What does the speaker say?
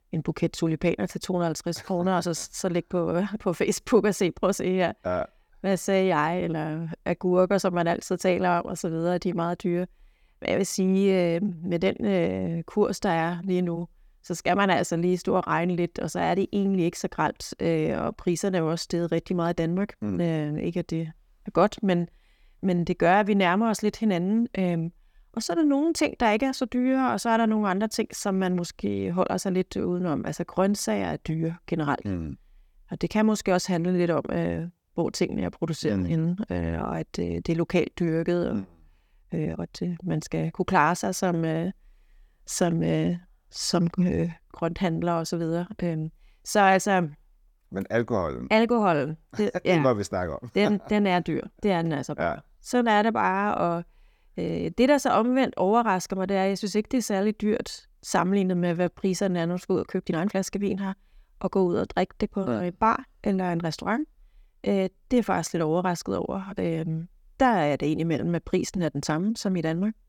en buket tulipaner til 250 kroner, ja. og så, så lægge på, på Facebook og se, prøv at se her. Ja. ja. Hvad sagde jeg? Eller agurker, som man altid taler om, og så videre, de er meget dyre. Men jeg vil sige, med den kurs, der er lige nu, så skal man altså lige stå og regne lidt, og så er det egentlig ikke så grælt, og priserne er jo også steget rigtig meget i Danmark. Mm. Ikke at det er godt, men, men det gør, at vi nærmer os lidt hinanden. Og så er der nogle ting, der ikke er så dyre, og så er der nogle andre ting, som man måske holder sig lidt udenom. Altså grøntsager er dyre generelt, mm. og det kan måske også handle lidt om hvor tingene er produceret inde, mm. og at det er lokalt dyrket, mm. og at man skal kunne klare sig som, som, som, som grønthandler og så, videre. så altså... Men alkoholen? Alkoholen. Det, ja, det er noget, vi snakker om. den, den er dyr. Det er den altså ja. Sådan er det bare. Og det, der så omvendt overrasker mig, det er, at jeg synes ikke, det er særlig dyrt sammenlignet med, hvad priserne er, når du skal ud og købe din egen flaske vin her, og gå ud og drikke det på en bar eller en restaurant. Det er faktisk lidt overrasket over. Der er det egentlig mellem, at prisen er den samme som i Danmark.